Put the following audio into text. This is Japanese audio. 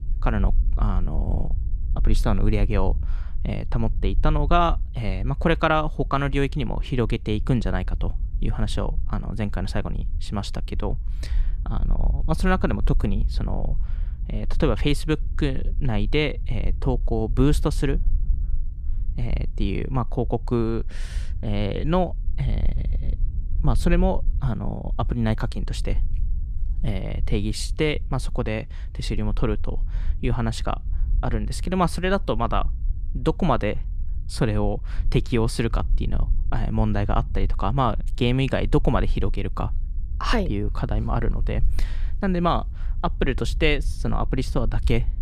からの、あのー、アプリストアの売り上げを、えー、保っていたのが、えーまあ、これから他の領域にも広げていくんじゃないかという話を、あのー、前回の最後にしましたけど、あのーまあ、その中でも特にその、えー、例えば Facebook 内で、えー、投稿をブーストする、えー、っていう、まあ、広告の、えーまあ、それも、あのー、アプリ内課金として。えー、定義して、まあ、そこで手すりも取るという話があるんですけど、まあ、それだとまだどこまでそれを適用するかっていうの、えー、問題があったりとか、まあ、ゲーム以外どこまで広げるかっていう課題もあるので、はい、なんでアップルとしてそのアプリストアだけ